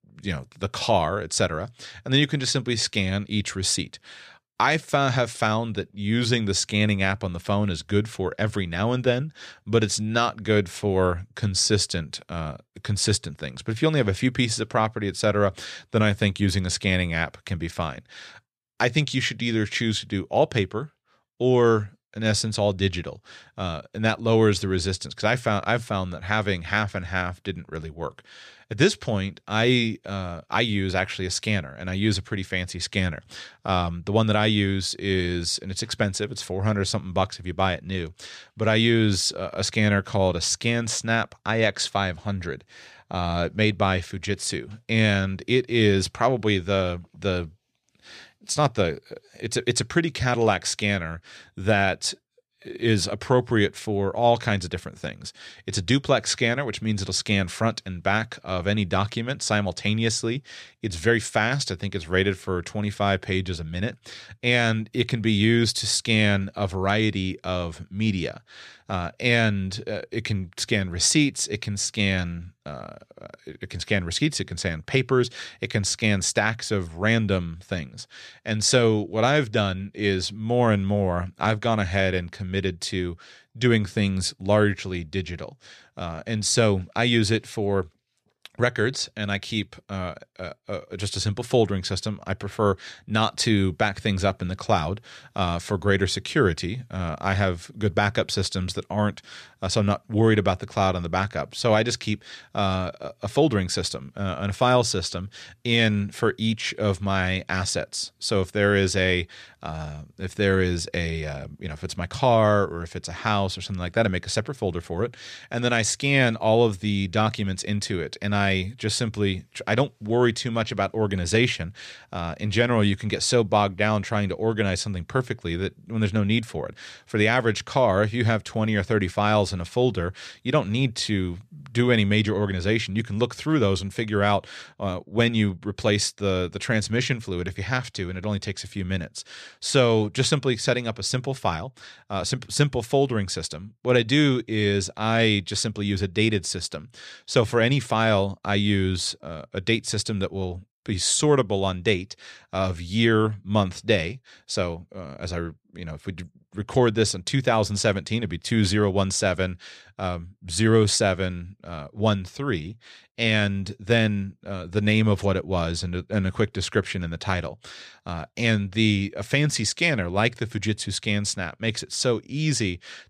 you know the car etc and then you can just simply scan each receipt i fa- have found that using the scanning app on the phone is good for every now and then but it's not good for consistent uh consistent things but if you only have a few pieces of property etc then i think using a scanning app can be fine i think you should either choose to do all paper or in essence, all digital, uh, and that lowers the resistance because I found I've found that having half and half didn't really work. At this point, I uh, I use actually a scanner, and I use a pretty fancy scanner. Um, the one that I use is, and it's expensive; it's four hundred something bucks if you buy it new. But I use a, a scanner called a ScanSnap IX five hundred, uh, made by Fujitsu, and it is probably the the it's not the it's a it's a pretty cadillac scanner that is appropriate for all kinds of different things it's a duplex scanner which means it'll scan front and back of any document simultaneously it's very fast i think it's rated for 25 pages a minute and it can be used to scan a variety of media uh, and uh, it can scan receipts it can scan uh, it can scan receipts it can scan papers it can scan stacks of random things and so what i've done is more and more i've gone ahead and committed to doing things largely digital uh, and so i use it for Records and I keep uh, a, a, just a simple foldering system. I prefer not to back things up in the cloud uh, for greater security. Uh, I have good backup systems that aren't, uh, so I'm not worried about the cloud on the backup. So I just keep uh, a, a foldering system uh, and a file system in for each of my assets. So if there is a uh, if there is a uh, you know if it's my car or if it's a house or something like that i make a separate folder for it and then i scan all of the documents into it and i just simply tr- i don't worry too much about organization uh, in general you can get so bogged down trying to organize something perfectly that when there's no need for it for the average car if you have 20 or 30 files in a folder you don't need to do any major organization you can look through those and figure out uh, when you replace the, the transmission fluid if you have to and it only takes a few minutes so just simply setting up a simple file uh, sim- simple foldering system what i do is i just simply use a dated system so for any file i use uh, a date system that will be sortable on date of year month day so uh, as i you know if we do Record this in two thousand seventeen it'd be 2017 um, 0713 uh, and then uh, the name of what it was and a, and a quick description in the title uh, and the a fancy scanner like the Fujitsu scan snap makes it so easy